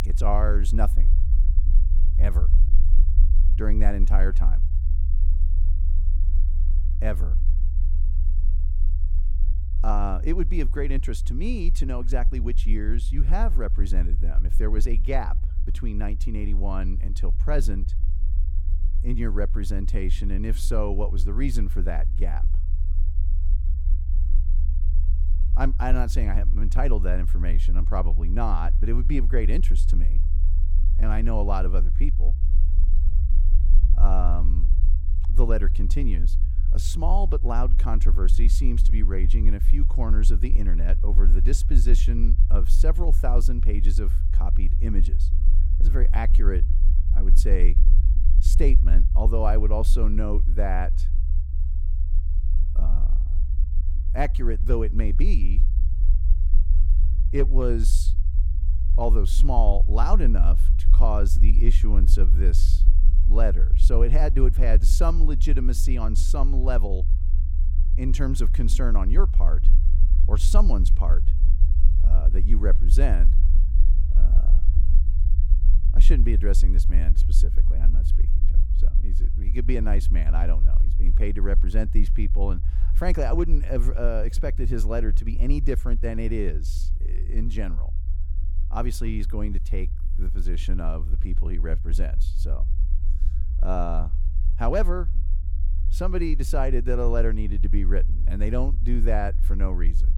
it's ours, nothing. Ever. During that entire time. Ever. Uh, it would be of great interest to me to know exactly which years you have represented them. If there was a gap between 1981 until present in your representation, and if so, what was the reason for that gap? I'm. I'm not saying I'm entitled that information. I'm probably not, but it would be of great interest to me, and I know a lot of other people. Um, the letter continues. A small but loud controversy seems to be raging in a few corners of the internet over the disposition of several thousand pages of copied images. That's a very accurate, I would say, statement. Although I would also note that. Uh, Accurate though it may be, it was although small loud enough to cause the issuance of this letter, so it had to have had some legitimacy on some level in terms of concern on your part or someone's part uh that you represent uh I shouldn't be addressing this man specifically. I'm not speaking to him. So he's a, he could be a nice man. I don't know. He's being paid to represent these people. And frankly, I wouldn't have uh, expected his letter to be any different than it is in general. Obviously, he's going to take the position of the people he represents. So, uh, however, somebody decided that a letter needed to be written. And they don't do that for no reason.